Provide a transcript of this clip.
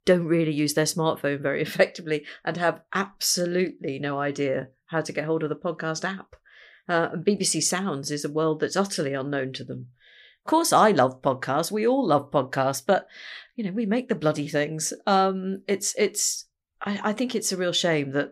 don't really use their smartphone very effectively and have absolutely no idea how to get hold of the podcast app. Uh, and bbc sounds is a world that's utterly unknown to them. of course i love podcasts. we all love podcasts. but, you know, we make the bloody things. Um, it's, it's, I, I think it's a real shame that